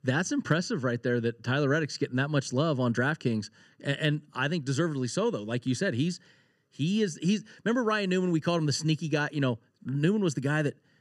that's impressive right there. That Tyler Reddick's getting that much love on DraftKings, and, and I think deservedly so though. Like you said, he's he is he's. Remember Ryan Newman? We called him the sneaky guy. You know Newman was the guy that